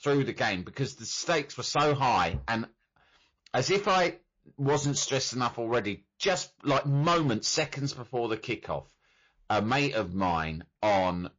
through the game, because the stakes were so high, and as if I wasn't stressed enough already, just like moments, seconds before the kickoff. A mate of mine on